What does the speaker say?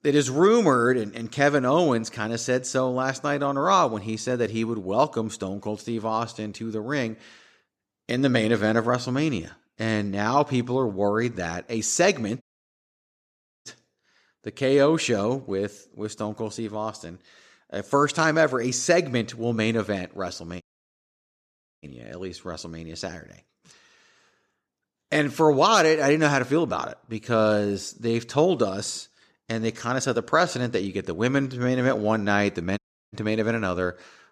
it is rumored, and, and Kevin Owens kind of said so last night on Raw when he said that he would welcome Stone Cold Steve Austin to the ring in the main event of WrestleMania. And now people are worried that a segment, the KO show with with Stone Cold Steve Austin, a first time ever, a segment will main event WrestleMania, at least WrestleMania Saturday. And for what while, I didn't know how to feel about it because they've told us. And they kind of set the precedent that you get the women to main event one night, the men to main event another,